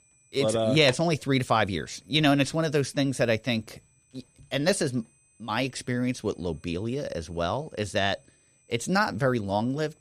It's but, uh, yeah, it's only three to five years, you know, and it's one of those things that I think, and this is my experience with lobelia as well, is that it's not very long lived,